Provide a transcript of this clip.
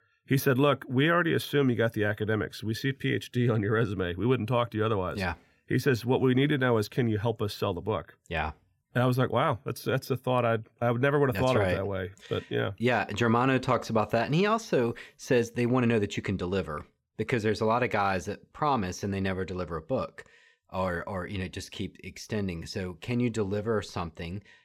he said look we already assume you got the academics we see phd on your resume we wouldn't talk to you otherwise Yeah. He says what we needed now is can you help us sell the book. Yeah. And I was like, wow, that's that's a thought I'd I would never would have that's thought right. of it that way, but yeah. Yeah, Germano talks about that and he also says they want to know that you can deliver because there's a lot of guys that promise and they never deliver a book or or you know just keep extending. So, can you deliver something?